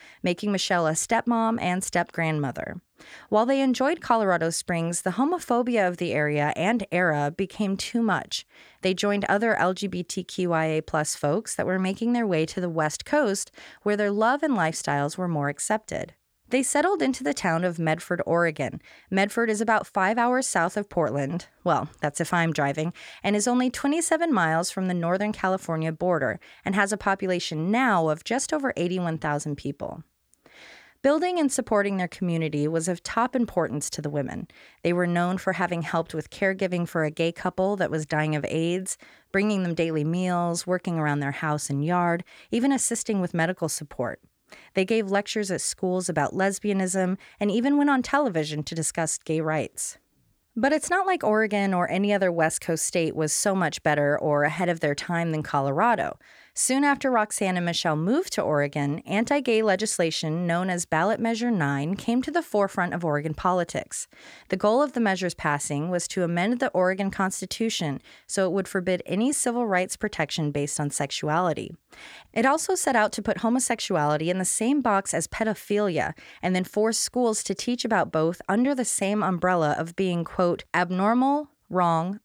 making Michelle a stepmom and stepgrandmother. While they enjoyed Colorado Springs, the homophobia of the area and era became too much. They joined other LGBTQIA folks that were making their way to the West Coast, where their love and lifestyles were more accepted. They settled into the town of Medford, Oregon. Medford is about five hours south of Portland, well, that's if I'm driving, and is only 27 miles from the Northern California border and has a population now of just over 81,000 people. Building and supporting their community was of top importance to the women. They were known for having helped with caregiving for a gay couple that was dying of AIDS, bringing them daily meals, working around their house and yard, even assisting with medical support. They gave lectures at schools about lesbianism and even went on television to discuss gay rights. But it's not like Oregon or any other west coast state was so much better or ahead of their time than Colorado. Soon after Roxanne and Michelle moved to Oregon, anti gay legislation known as Ballot Measure 9 came to the forefront of Oregon politics. The goal of the measure's passing was to amend the Oregon Constitution so it would forbid any civil rights protection based on sexuality. It also set out to put homosexuality in the same box as pedophilia and then force schools to teach about both under the same umbrella of being, quote, abnormal. Wrong,